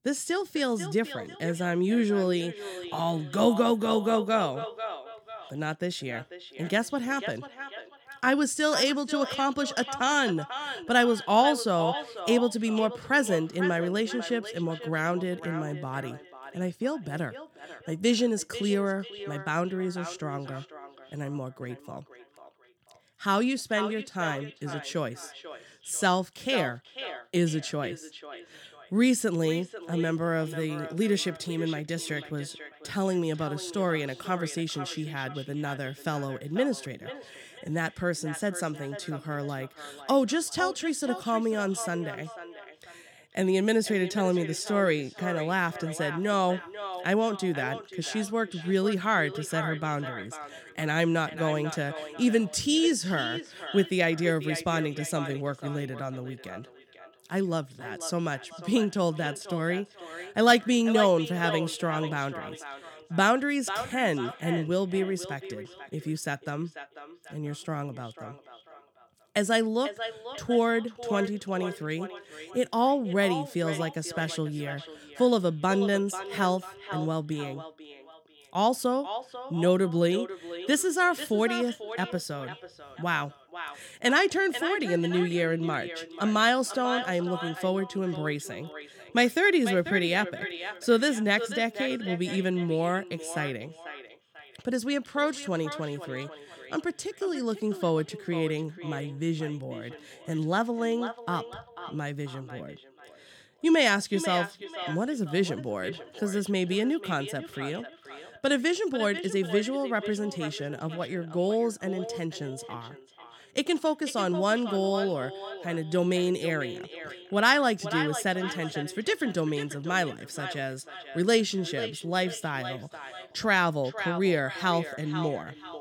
This still feels different as I'm usually all go, go, go, go, go, but not this year. And guess what happened? I was still able to accomplish a ton, but I was also able to be more present in my relationships and more grounded in my body. And I feel better. My vision is clearer, my boundaries are stronger, and I'm more grateful. How you spend your time is a choice. Self care is a choice. Recently, a member of the leadership team in my district was telling me about a story in a conversation she had with another fellow administrator. And that person said something to her, like, Oh, just tell Teresa to call me on Sunday. And the administrator telling me the story kind of laughed and said, No. I won't do that because she's worked really hard to set her boundaries, and I'm not going to even tease her with the idea of responding to something work related on the weekend. I loved that so much, being told that story. I like being known for having strong boundaries. Boundaries can and will be respected if you set them and you're strong about them. As I look toward 2023, it already feels like a special year, full of abundance, health, and well being. Also, notably, this is our 40th episode. Wow. And I turned 40 in the new year in March, a milestone I am looking forward to embracing. My 30s were pretty epic, so this next decade will be even more exciting. But as we approach 2023, I'm particularly looking forward to creating my vision board and leveling up my vision board. You may ask yourself, what is a vision board? Because this may be a new concept for you. But a vision board is a visual representation of what your goals and intentions are. It can focus on one goal or kind of domain area. What I like to do is set intentions for different domains of my life, such as relationships, lifestyle, travel, career, health, and more.